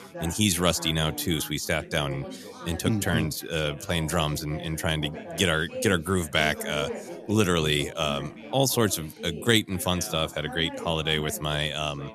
and he's rusty now too. So we sat down and, and took mm-hmm. turns uh, playing drums and, and trying to get our get our groove back. Uh, literally, um, all sorts of great and fun stuff. Had a great holiday with my um,